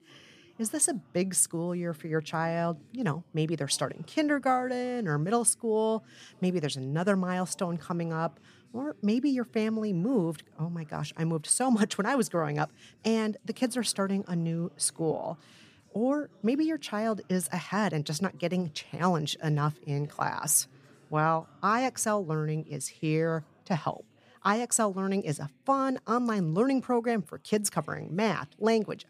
Is this a big school year for your child? You know, maybe they're starting kindergarten or middle school. Maybe there's another milestone coming up, or maybe your family moved. Oh my gosh, I moved so much when I was growing up, and the kids are starting a new school. Or maybe your child is ahead and just not getting challenged enough in class. Well, IXL Learning is here to help. IXL Learning is a fun online learning program for kids covering math, language,